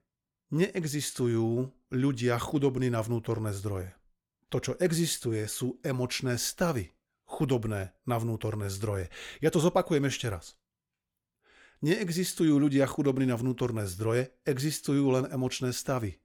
Neexistujú ľudia chudobní na vnútorné zdroje. To, čo existuje, sú emočné stavy, chudobné na vnútorné zdroje. Ja to zopakujem ešte raz. Neexistujú ľudia chudobní na vnútorné zdroje, existujú len emočné stavy,